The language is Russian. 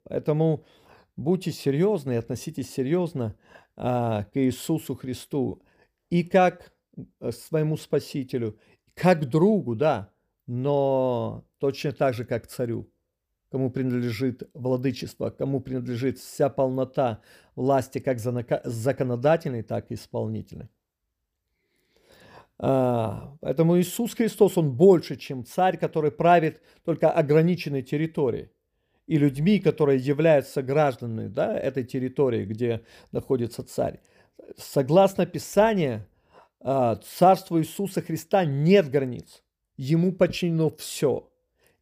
Поэтому будьте серьезны и относитесь серьезно к Иисусу Христу и как своему спасителю, как другу, да, но точно так же как царю. Кому принадлежит владычество, кому принадлежит вся полнота власти как законодательной, так и исполнительной? Поэтому Иисус Христос он больше, чем царь, который правит только ограниченной территорией и людьми, которые являются гражданами да, этой территории, где находится царь. Согласно Писанию, царство Иисуса Христа нет границ, ему подчинено все.